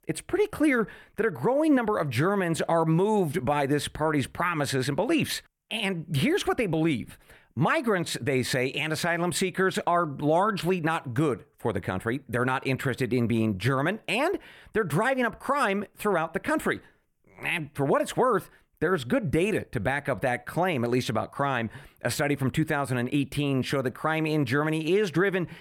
it's pretty clear that a growing number of Germans are moved by this party's promises and beliefs. And here's what they believe. Migrants, they say, and asylum seekers are largely not good for the country. They're not interested in being German, and they're driving up crime throughout the country. And for what it's worth, there's good data to back up that claim, at least about crime. A study from 2018 showed that crime in Germany is driven